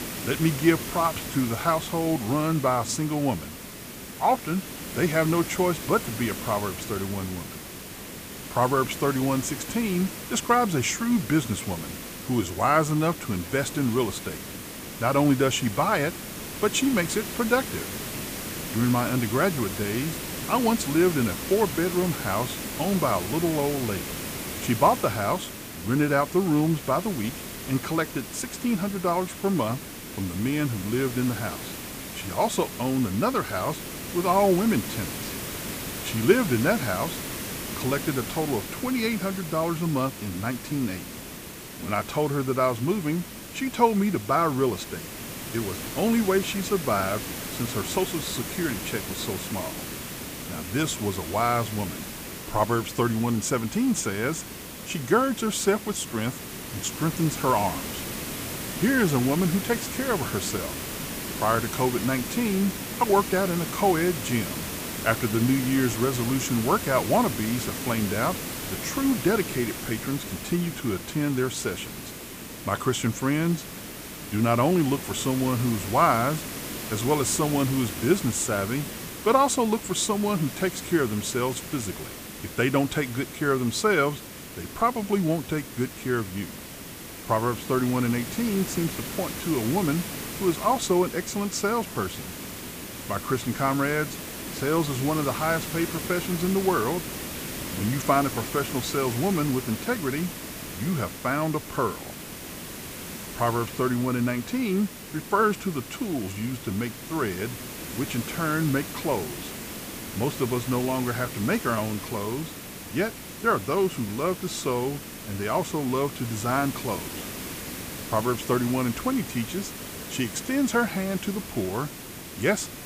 let me give props to the household run by a single woman. Often, they have no choice but to be a Proverbs 31 woman. Proverbs 31:16 describes a shrewd businesswoman who is wise enough to invest in real estate. Not only does she buy it, but she makes it productive. During my undergraduate days, I once lived in a four-bedroom house owned by a little old lady. She bought the house, rented out the rooms by the week, and collected $1600 per month from the men who lived in the house. She also owned another house with all women tenants. She lived in that house Collected a total of $2,800 a month in 1980. When I told her that I was moving, she told me to buy real estate. It was the only way she survived since her social security check was so small. Now, this was a wise woman. Proverbs 31 and 17 says, She girds herself with strength and strengthens her arms. Here is a woman who takes care of herself. Prior to COVID 19, I worked out in a co ed gym. After the New Year's resolution workout wannabes have flamed out, the true dedicated patrons continue to attend their sessions. My Christian friends, do not only look for someone who is wise as well as someone who is business savvy, but also look for someone who takes care of themselves physically. If they don't take good care of themselves, they probably won't take good care of you. Proverbs 31 and 18 seems to point to a woman who is also an excellent salesperson. My Christian comrades, sales is one of the highest paid professions in the world when you find a professional saleswoman with integrity you have found a pearl proverbs thirty one and nineteen refers to the tools used to make thread which in turn make clothes most of us no longer have to make our own clothes yet there are those who love to sew and they also love to design clothes proverbs thirty one and twenty teaches she extends her hand to the poor. yes.